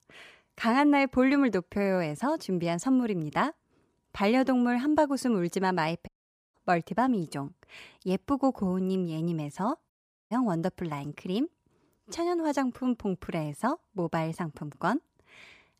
강한나의 볼륨을 높여요에서 준비한 선물입니다 반려동물 한바구음 울지마 마이패드에서 멀티밤 2종 예쁘고 고운님 예님에서 롤러형 원더풀 라인크림 천연 화장품 봉프레에서 모바일 상품권,